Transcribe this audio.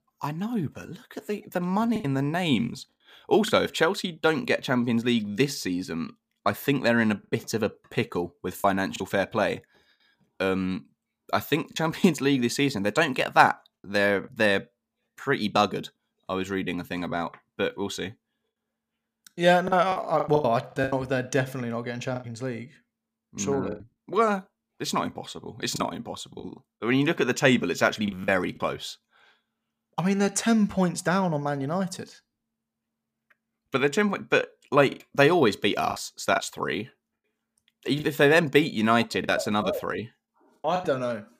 I know, but look at the, the money and the names. Also, if Chelsea don't get Champions League this season, I think they're in a bit of a pickle with financial fair play. Um, I think Champions League this season they don't get that. They're they're pretty buggered. I was reading a thing about, but we'll see. Yeah, no, I, well, they're not. They're definitely not getting Champions League. Surely, no. well, it's not impossible. It's not impossible. When you look at the table, it's actually very close. I mean, they're ten points down on Man United, but they're ten points, but. Like they always beat us, so that's three. If they then beat United, that's another three. I don't know.